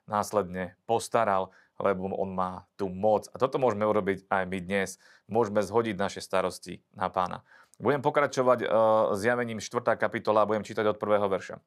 následne postaral, lebo on má tú moc. A toto môžeme urobiť aj my dnes. Môžeme zhodiť naše starosti na pána. Budem pokračovať s Jemenom 4. kapitola a budem čítať od prvého verša.